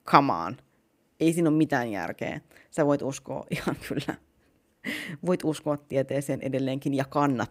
kamaan. Ei siinä ole mitään järkeä. Sä voit uskoa ihan kyllä. Voit uskoa tieteeseen edelleenkin ja